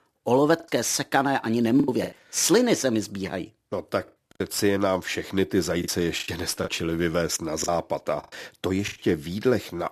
Olovecké sekané ani nemluvě. Sliny se mi zbíhají. No tak Přeci je nám všechny ty zajce ještě nestačily vyvést na západ to ještě výdlech na